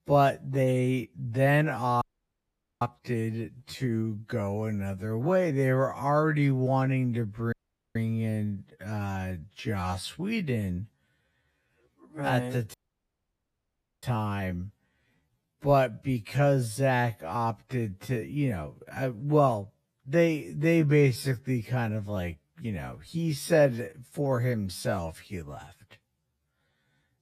but they then opted to go another way. They were already wanting to bring in uh Joss Whedon right. at the time. But because Zach opted to you know, well, they they basically kind of like you know, he said for himself, he left,